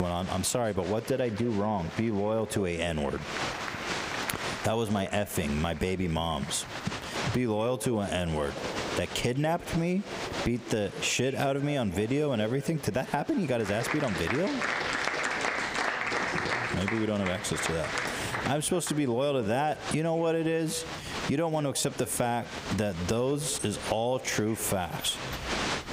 went on. I'm sorry, but what did I do wrong? Be loyal to a N word. That was my effing, my baby mom's. Be loyal to an N word. That kidnapped me, beat the shit out of me on video and everything. Did that happen? He got his ass beat on video. Maybe we don't have access to that. I'm supposed to be loyal to that. You know what it is? You don't want to accept the fact that those is all true facts.